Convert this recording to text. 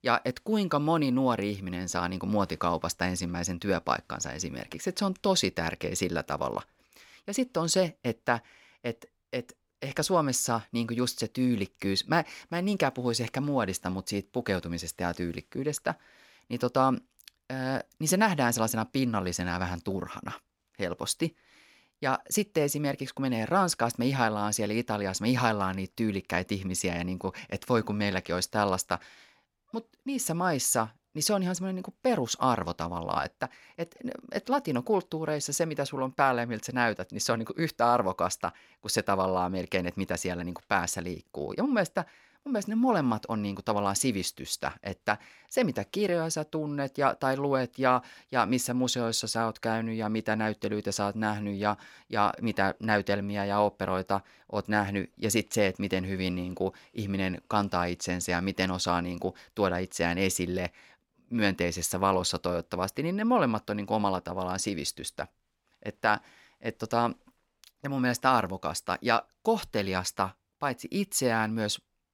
ja että kuinka moni nuori ihminen saa niin muotikaupasta ensimmäisen työpaikkansa esimerkiksi. Et se on tosi tärkeä sillä tavalla. Ja Sitten on se, että et, et ehkä Suomessa niin just se tyylikkyys, mä, mä en niinkään puhuisi ehkä muodista, mutta siitä pukeutumisesta ja tyylikkyydestä, niin, tota, ää, niin se nähdään sellaisena pinnallisena vähän turhana helposti. Ja sitten esimerkiksi, kun menee Ranskaan, me ihaillaan siellä Italiassa, me ihaillaan niitä tyylikkäitä ihmisiä ja niin kuin, että voi kun meilläkin olisi tällaista. Mutta niissä maissa, niin se on ihan semmoinen niin perusarvo tavallaan, että et, et latinokulttuureissa se, mitä sulla on päällä ja miltä sä näytät, niin se on niin yhtä arvokasta kuin se tavallaan melkein, että mitä siellä niin päässä liikkuu. Ja mun mielestä mun mielestä ne molemmat on niinku tavallaan sivistystä, että se mitä kirjoja sä tunnet ja, tai luet ja, ja, missä museoissa sä oot käynyt ja mitä näyttelyitä sä oot nähnyt ja, ja mitä näytelmiä ja operoita oot nähnyt ja sitten se, että miten hyvin niinku ihminen kantaa itsensä ja miten osaa niinku tuoda itseään esille myönteisessä valossa toivottavasti, niin ne molemmat on niinku omalla tavallaan sivistystä, että että tota, mun mielestä arvokasta ja kohteliasta paitsi itseään myös